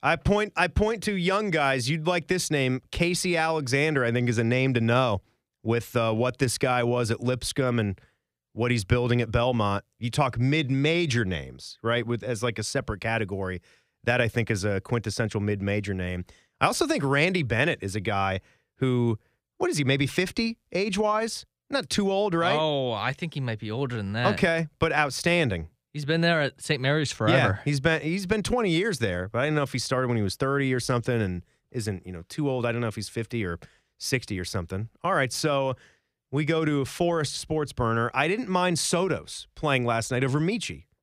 I point I point to young guys. You'd like this name, Casey Alexander. I think is a name to know, with uh, what this guy was at Lipscomb and what he's building at Belmont. You talk mid-major names, right? With as like a separate category, that I think is a quintessential mid-major name. I also think Randy Bennett is a guy who. What is he? Maybe 50 age-wise. Not too old, right? Oh, I think he might be older than that. Okay, but outstanding. He's been there at St. Mary's forever. Yeah, he's, been, he's been 20 years there, but I don't know if he started when he was 30 or something and isn't you know, too old. I don't know if he's 50 or 60 or something. All right, so we go to a forest sports burner. I didn't mind Sotos playing last night over Michi.